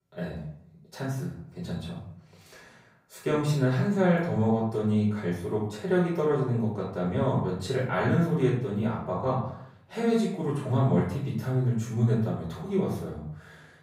예. 네. 찬스 괜찮죠. 수경 씨는 한살더 먹었더니 갈수록 체력이 떨어지는 것 같다며 며칠 아른 소리 했더니 아빠가 해외 직구로 종합 멀티비타민을 주문했다며 톡이 왔어요.